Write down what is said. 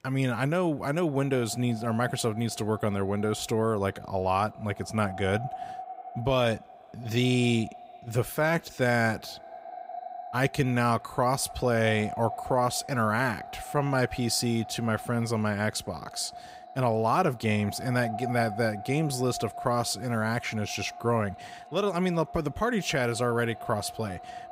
I mean, I know I know Windows needs or Microsoft needs to work on their Windows Store like a lot. Like it's not good. But the the fact that I can now cross play or cross interact from my PC to my friends on my Xbox, and a lot of games. And that that that games list of cross interaction is just growing. Little, I mean, the, the party chat is already cross play,